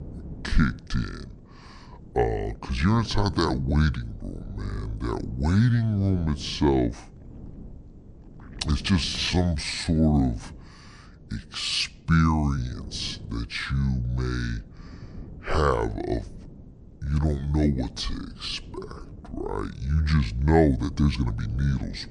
kicked in. Uh, Cause you're inside that waiting room, man. That waiting room itself, is just some sort of experience that you may have of you don't know what to expect, right? You just know that there's going to be needles